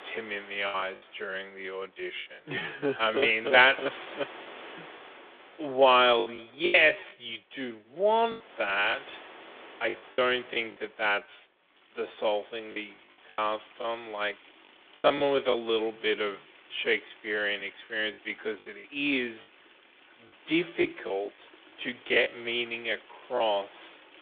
him in the eyes during the audition. I mean, that's. while yes you do want that i don't think that that's the sole thing that you cast on like someone with a little bit of shakespearean experience because it is difficult to get meaning across